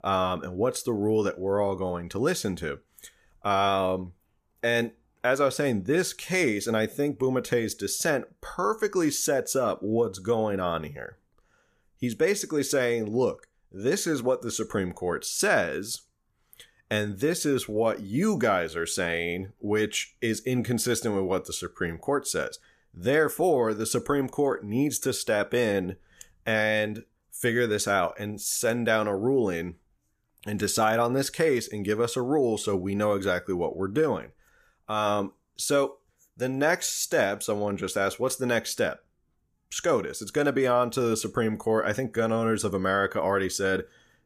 Um, and what's the rule that we're all going to listen to? Um, and as I was saying, this case and I think Bumate's dissent perfectly sets up what's going on here. He's basically saying, look, this is what the Supreme Court says, and this is what you guys are saying, which is inconsistent with what the Supreme Court says. Therefore, the Supreme Court needs to step in and figure this out and send down a ruling and decide on this case and give us a rule so we know exactly what we're doing. Um, so, the next step someone just asked, what's the next step? scotus it's going to be on to the supreme court i think gun owners of america already said